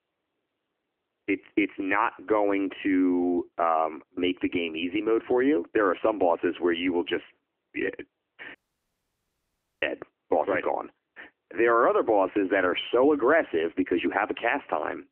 it's, it's not going to um, make the game easy mode for you there are some bosses where you will just yeah, dead boss right. is gone there are other bosses that are so aggressive because you have a cast time